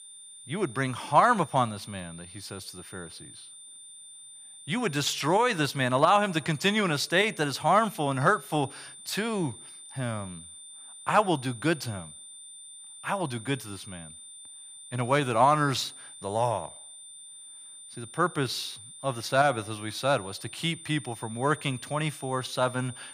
you would bring harm upon this man that he says to the pharisees you would destroy this man allow him to continue in a state that is harmful and hurtful to him I will do good to him I will do good to this man in a way that honors the law See the purpose of the Sabbath as we said was to keep people from working